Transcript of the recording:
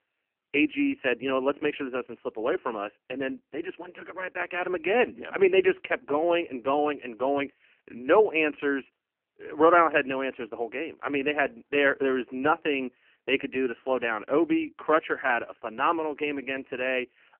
Ag said, you know, let's make sure this doesn't slip away from us. And then they just went and took it right back at him again. Yep. I mean, they just kept going and going and going. No answers. Rhode Island had no answers the whole game. I mean, they had there. There was nothing they could do to slow down. Ob Crutcher had a phenomenal game again today.